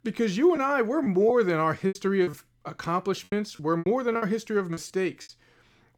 Because you and I, we're more than our history of accomplishments, we're more than our history of mistakes.